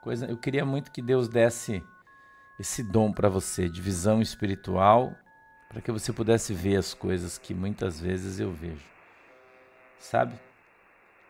Eu queria muito que Deus desse esse dom para você, de visão espiritual, para que você pudesse ver as coisas que muitas vezes eu vejo. Sabe?